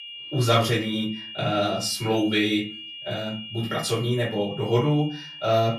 uzavření smlouvy, buď pracovní nebo dohodu